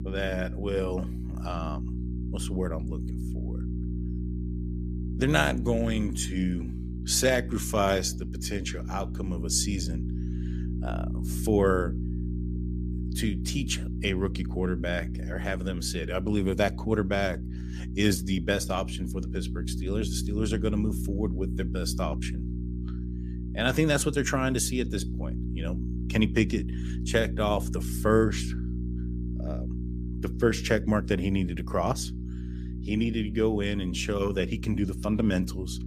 that will, um, what's the word I'm looking for? they're not going to sacrifice the potential outcome of a season uh, for to teach a rookie quarterback or have them sit i believe that that quarterback is the best option for the pittsburgh steelers the steelers are going to move forward with their best option and i think that's what they're trying to see at this point you know kenny pickett checked off the first uh, the first check mark that he needed to cross he needed to go in and show that he can do the fundamentals,